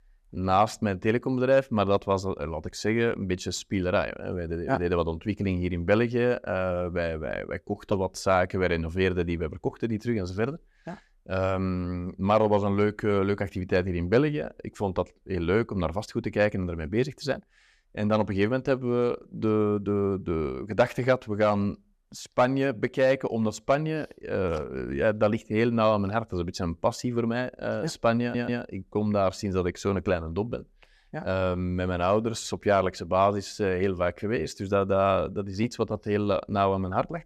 Naast mijn telecombedrijf, maar dat was, laat ik zeggen, een beetje spielerij. Wij ja. deden wat ontwikkeling hier in België. Uh, wij, wij, wij kochten wat zaken, wij renoveerden die, we verkochten die terug enzovoort. Ja. Um, maar dat was een leuke, leuke activiteit hier in België. Ik vond dat heel leuk om naar vastgoed te kijken en daarmee bezig te zijn. En dan op een gegeven moment hebben we de, de, de gedachte gehad, we gaan. Spanje bekijken, omdat Spanje, uh, ja, dat ligt heel nauw aan mijn hart. Dat is een beetje een passie voor mij, uh, ja. Spanje. Ik kom daar sinds dat ik zo'n kleine dop ben. Ja. Uh, met mijn ouders, op jaarlijkse basis, uh, heel vaak geweest. Dus dat, dat, dat is iets wat dat heel uh, nauw aan mijn hart